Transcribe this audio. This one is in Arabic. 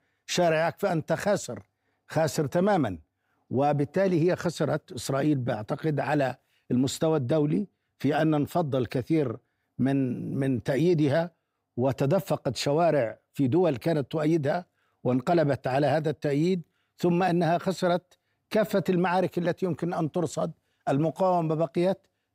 شارعك فأنت خاسر خاسر تماماً وبالتالي هي خسرت اسرائيل بعتقد على المستوى الدولي في ان انفض الكثير من من تاييدها وتدفقت شوارع في دول كانت تؤيدها وانقلبت على هذا التاييد، ثم انها خسرت كافه المعارك التي يمكن ان ترصد، المقاومه بقيت